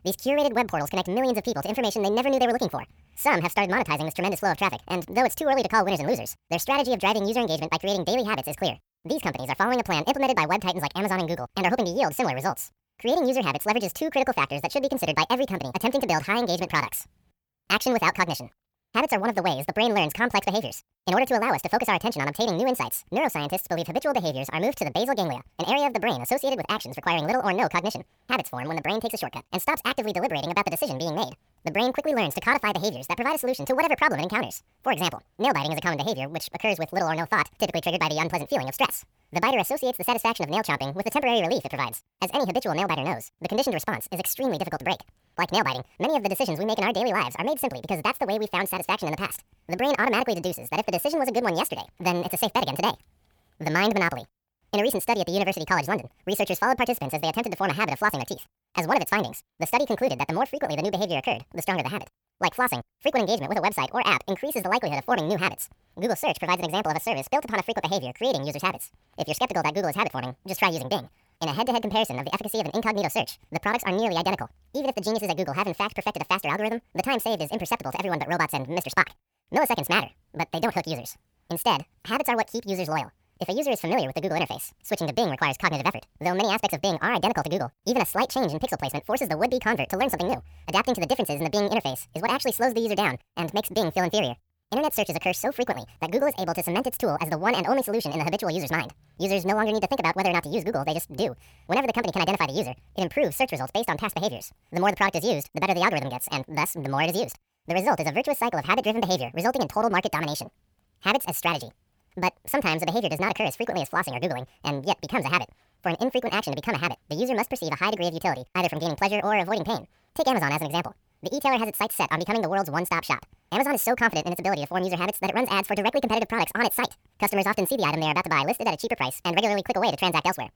These curated web portals connect millions of people to information they never knew they were looking for. Some have started monetizing this tremendous flow of traffic, and though it's too early to call winners and losers, their strategy of driving user engagement by creating daily habits is clear. These companies are following a plan implemented by web titans like Amazon and Google and are hoping to yield similar results. Creating user habits leverages two critical factors that should be considered by every company attempting to build high engagement products Action without cognition. Habits are one of the ways the brain learns complex behaviors. In order to allow us to focus our attention on obtaining new insights, neuroscientists believe habitual behaviors are moved to the basal ganglia, an area of the brain associated with actions requiring little or no cognition. Habits form when the brain takes a shortcut and stops actively deliberating about the decision being made. The brain quickly learns to codify behaviors that provide a solution to whatever problem it encounters. For example, Nail biting is a common behavior which occurs with little or no thought, typically triggered by the unpleasant feeling of stress. The biter associates the satisfaction of nail chomping with the temporary relief it provides. As any habitual nail biter knows, the conditioned response is extremely difficult to break. Like nail biting, many of the decisions we make in our daily lives are made simply because that's the way we've found satisfaction in the past. The brain automatically deduces that if the decision was a good one yesterday, then it's a safe bet again today. The Mind Monopoly. In a recent study at the University College London, researchers followed participants as they attempted to form a habit of flossing their teeth. As one of its findings, the study concluded that the more frequently the new behavior occurred, the stronger the habit. Like flossing, frequent engagement with a website or app increases the likelihood of forming new habits. Google Search provides an example of a service built upon a frequent behavior creating users' habits. If you're skeptical that Google is habit forming, just try using Bing. In a head to head comparison of the efficacy of an incognito search, the products are nearly identical. Even if the geniuses at Google have in fact perfected a faster algorithm, the time saved is imperceptible to everyone but robots and Mr. Spock. Milliseconds matter, but they don't hook users. Instead, habits are what keep users loyal. If a user is familiar with the Google interface, switching to Bing requires cognitive effort. Though many aspects of Bing are identical to Google, even a slight change in pixel placement forces the would be convert to learn something new. Adapting to the differences in the Bing interface is what actually slows the user down and makes Bing feel inferior. Internet searches occur so frequently that Google is able to cement its tool as the one and only solution in the habitual user's mind. Users no longer need to think about whether or not to use Google, they just do. Whenever the company can identify the user, it improves search results based on past behaviors. The more the product is used, the better the algorithm gets, and thus, the more it is used. The result is a virtuous cycle of habit-driven behavior, resulting in total market domination. Habits as Strategy But sometimes a behavior does not occur as frequently as flossing or Googling, and yet becomes a habit. For an infrequent action to become a habit, the user must perceive a high degree of utility, either from gaining pleasure or avoiding pain. Take Amazon as an example. The e-tailer has its sights set on becoming the world's one-stop shop. Amazon is so confident in its ability to form user habits that it runs ads for directly competitive products on its site. Customers often see the item they are about to buy listed at a cheaper price and regularly click away to transact elsewhere.